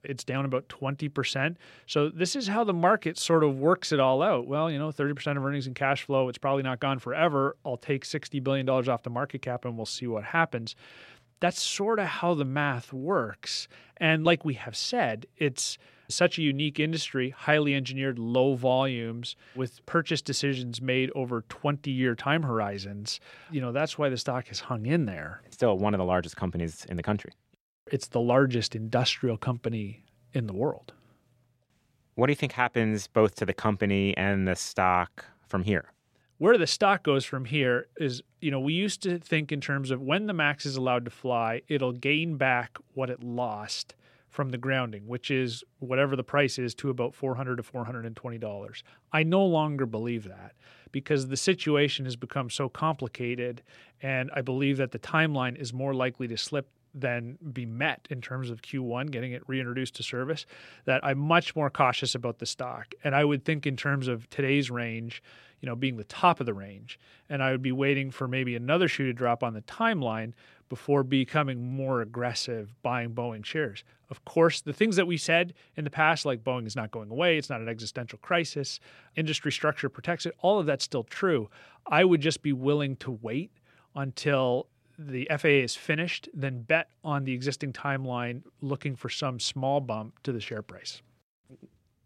it's down about 20%. So this is how the market sort of works it all out. Well, you know, 30% of earnings and cash flow, it's probably not gone forever. I'll take $60 billion off the market cap and we'll see what happens. That's sort of how the math works. And like we have said, it's such a unique industry, highly engineered, low volumes, with purchase decisions made over 20 year time horizons. You know, that's why the stock has hung in there. It's still one of the largest companies in the country. It's the largest industrial company in the world. What do you think happens both to the company and the stock from here? Where the stock goes from here is, you know, we used to think in terms of when the Max is allowed to fly, it'll gain back what it lost. From the grounding, which is whatever the price is, to about four hundred to four hundred and twenty dollars. I no longer believe that because the situation has become so complicated and I believe that the timeline is more likely to slip than be met in terms of Q1 getting it reintroduced to service, that I'm much more cautious about the stock, and I would think in terms of today's range, you know, being the top of the range, and I would be waiting for maybe another shoot to drop on the timeline before becoming more aggressive buying Boeing shares. Of course, the things that we said in the past, like Boeing is not going away, it's not an existential crisis, industry structure protects it, all of that's still true. I would just be willing to wait until. The FAA is finished, then bet on the existing timeline looking for some small bump to the share price.